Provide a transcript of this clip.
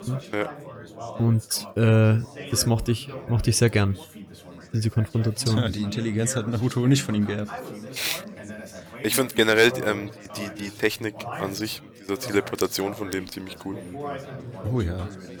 Ja. Und äh, das mochte ich, mochte ich sehr gern, diese Konfrontation. Tja, die Intelligenz hat Naruto nicht von ihm geerbt. Ich finde generell ähm, die, die, die Technik an sich mit dieser Teleportation von dem ziemlich cool. Oh ja.